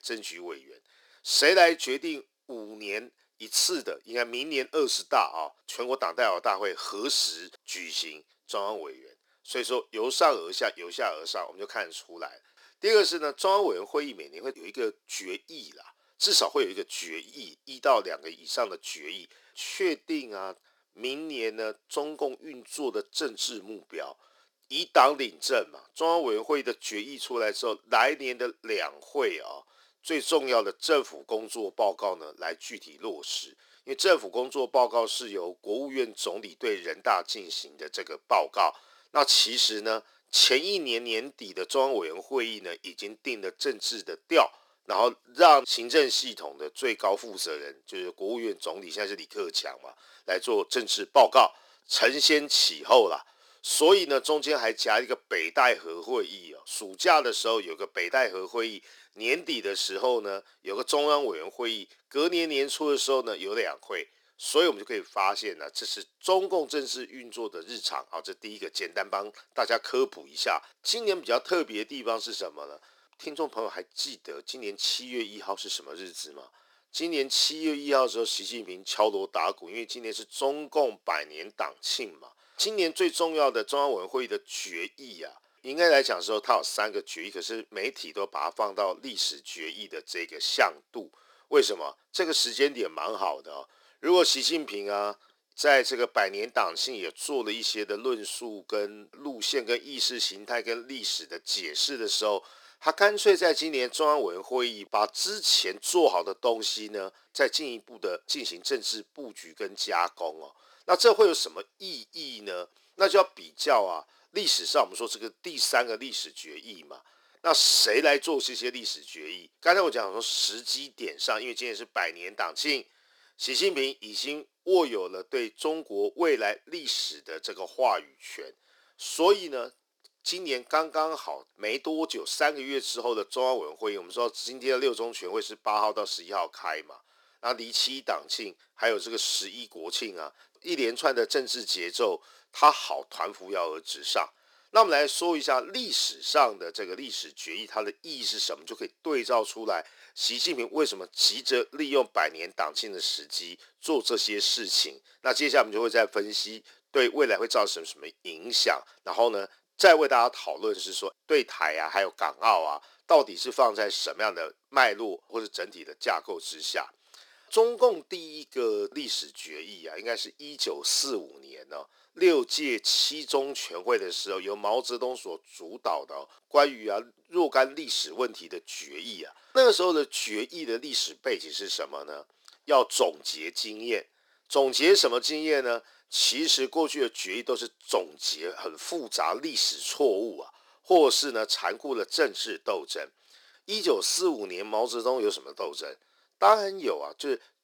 政局委员谁来决定五年？一次的应该明年二十大啊、哦，全国党代表大会何时举行？中央委员，所以说由上而下，由下而上，我们就看得出来。第二个是呢，中央委员会议每年会有一个决议啦，至少会有一个决议，一到两个以上的决议，确定啊，明年呢中共运作的政治目标，以党领政嘛。中央委员会的决议出来之后，来年的两会啊、哦。最重要的政府工作报告呢，来具体落实。因为政府工作报告是由国务院总理对人大进行的这个报告。那其实呢，前一年年底的中央委员会议呢，已经定了政治的调，然后让行政系统的最高负责人，就是国务院总理，现在是李克强嘛，来做政治报告，承先启后了。所以呢，中间还夹一个北戴河会议哦，暑假的时候有个北戴河会议，年底的时候呢有个中央委员会议，隔年年初的时候呢有两会。所以我们就可以发现呢，这是中共正式运作的日常啊、哦。这第一个，简单帮大家科普一下。今年比较特别的地方是什么呢？听众朋友还记得今年七月一号是什么日子吗？今年七月一号的时候，习近平敲锣打鼓，因为今年是中共百年党庆嘛。今年最重要的中央委员会议的决议啊，应该来讲说，它有三个决议。可是媒体都把它放到历史决议的这个向度，为什么？这个时间点蛮好的哦。如果习近平啊，在这个百年党性也做了一些的论述、跟路线、跟意识形态、跟历史的解释的时候，他干脆在今年中央委员会议把之前做好的东西呢，再进一步的进行政治布局跟加工哦。那这会有什么意义呢？那就要比较啊。历史上我们说这个第三个历史决议嘛，那谁来做这些历史决议？刚才我讲说时机点上，因为今年是百年党庆，习近平已经握有了对中国未来历史的这个话语权，所以呢，今年刚刚好没多久，三个月之后的中央委员会，我们说今天的六中全会是八号到十一号开嘛，那离七党庆还有这个十一国庆啊。一连串的政治节奏，它好团扶摇而直上。那我们来说一下历史上的这个历史决议，它的意义是什么，就可以对照出来习近平为什么急着利用百年党庆的时机做这些事情。那接下来我们就会再分析对未来会造成什么影响，然后呢，再为大家讨论是说对台啊，还有港澳啊，到底是放在什么样的脉络或者整体的架构之下。中共第一个历史决议啊，应该是一九四五年呢、哦，六届七中全会的时候，由毛泽东所主导的关于啊若干历史问题的决议啊，那个时候的决议的历史背景是什么呢？要总结经验，总结什么经验呢？其实过去的决议都是总结很复杂历史错误啊，或是呢残酷的政治斗争。一九四五年，毛泽东有什么斗争？当然有啊，就是